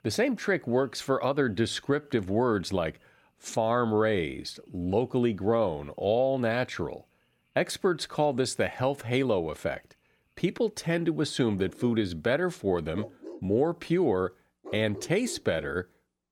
The same trick works for other descriptive words like farm-raised, locally grown, all-natural. Experts call this the health halo effect. People tend to assume that food is better for them, more pure and tastes better